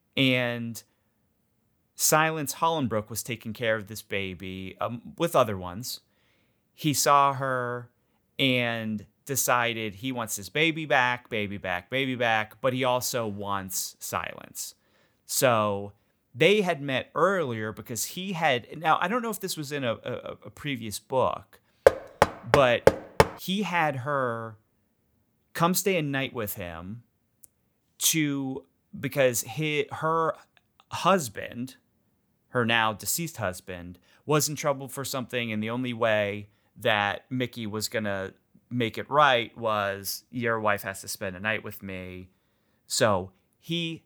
and Silence Hollenbrook was taking care of this baby um, with other ones. He saw her and decided he wants his baby back, baby back, baby back. But he also wants Silence. So they had met earlier because he had. Now I don't know if this was in a, a, a previous book, but. He had her come stay a night with him to because he, her husband, her now deceased husband, was in trouble for something. And the only way that Mickey was going to make it right was your wife has to spend a night with me. So he